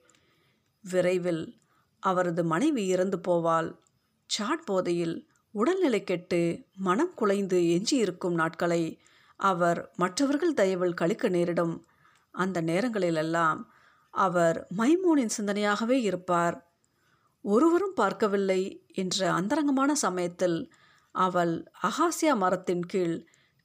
விரைவில் அவரது மனைவி இறந்து போவால் போதையில் உடல்நிலை கெட்டு மனம் குலைந்து எஞ்சியிருக்கும் நாட்களை அவர் மற்றவர்கள் தயவில் கழிக்க நேரிடும் அந்த நேரங்களிலெல்லாம் அவர் மைமூனின் சிந்தனையாகவே இருப்பார் ஒருவரும் பார்க்கவில்லை என்ற அந்தரங்கமான சமயத்தில் அவள் அகாசியா மரத்தின் கீழ்